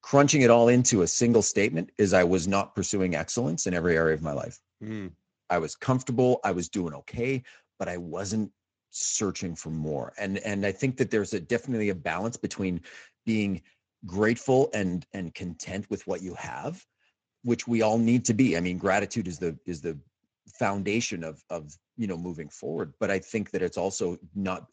Crunching it all into a single statement is I was not pursuing excellence in every area of my life. Mm. I was comfortable, I was doing okay. But I wasn't searching for more. And and I think that there's a definitely a balance between being grateful and, and content with what you have, which we all need to be. I mean, gratitude is the is the foundation of, of you know moving forward. But I think that it's also not